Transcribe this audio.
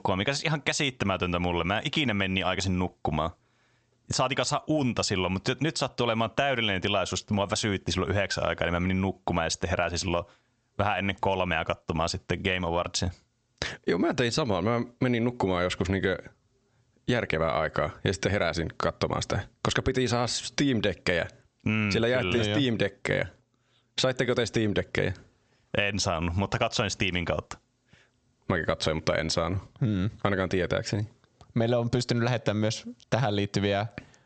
mikä siis ihan käsittämätöntä mulle. Mä ikinä menin aikaisin nukkumaan. Saatiin kanssa unta silloin, mutta nyt sattui olemaan täydellinen tilaisuus. Mua väsyytti silloin yhdeksän aikaa, niin mä menin nukkumaan ja sitten heräsin silloin vähän ennen kolmea katsomaan sitten Game Awardsia. Joo, mä tein samaa. Mä menin nukkumaan joskus niinku järkevää aikaa ja sitten heräsin katsomaan sitä, koska piti saada Steam Deckkejä. Mm, Sillä jäättiin Steam Deckkejä. Saitteko te Steam Deckkejä? En saanut, mutta katsoin Steamin kautta. Mäkin katsoin, mutta en saanut. Mm. Ainakaan tietääkseni. Meillä on pystynyt lähettämään myös tähän liittyviä